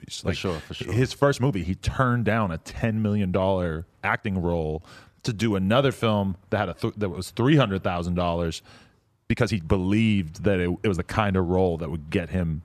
Like for sure, for sure. His for first sure. movie, he turned down a ten million dollar acting role to do another film that had a th- that was three hundred thousand dollars because he believed that it, it was the kind of role that would get him